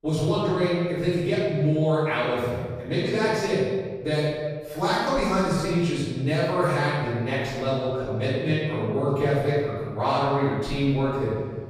was wondering if they could get more out of him. And maybe that's it that Flacco behind the scenes just never had the next level commitment or work ethic or camaraderie or teamwork that.